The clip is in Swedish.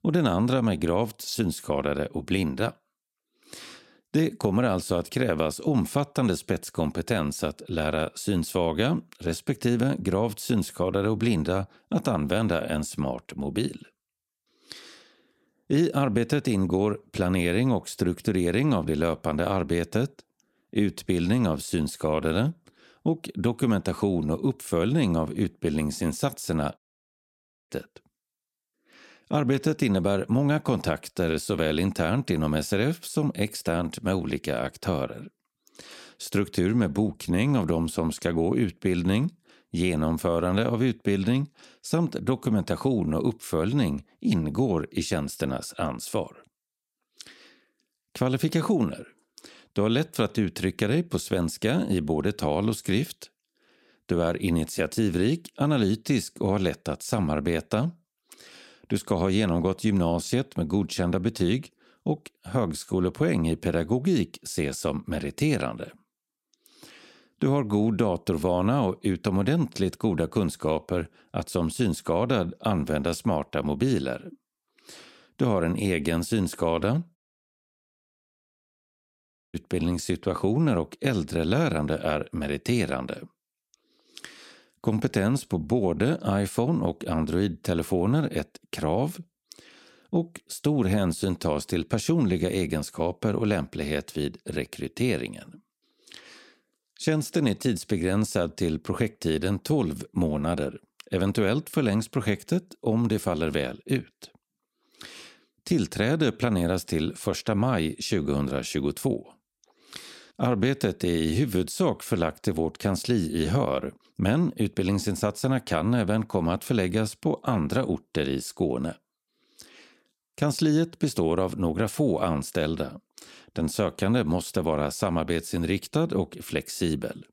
och den andra med gravt synskadade och blinda. Det kommer alltså att krävas omfattande spetskompetens att lära synsvaga respektive gravt synskadade och blinda att använda en smart mobil. I arbetet ingår planering och strukturering av det löpande arbetet, utbildning av synskadade och dokumentation och uppföljning av utbildningsinsatserna projektet. Arbetet innebär många kontakter såväl internt inom SRF som externt med olika aktörer. Struktur med bokning av de som ska gå utbildning, Genomförande av utbildning samt dokumentation och uppföljning ingår i tjänsternas ansvar. Kvalifikationer. Du har lätt för att uttrycka dig på svenska i både tal och skrift. Du är initiativrik, analytisk och har lätt att samarbeta. Du ska ha genomgått gymnasiet med godkända betyg och högskolepoäng i pedagogik ses som meriterande. Du har god datorvana och utomordentligt goda kunskaper att som synskadad använda smarta mobiler. Du har en egen synskada. utbildningssituationer och äldre lärande är meriterande. Kompetens på både iPhone och Android-telefoner är ett krav. Och stor hänsyn tas till personliga egenskaper och lämplighet vid rekryteringen. Tjänsten är tidsbegränsad till projekttiden 12 månader. Eventuellt förlängs projektet om det faller väl ut. Tillträde planeras till 1 maj 2022. Arbetet är i huvudsak förlagt till vårt kansli i hör. men utbildningsinsatserna kan även komma att förläggas på andra orter i Skåne. Kansliet består av några få anställda. Den sökande måste vara samarbetsinriktad och flexibel.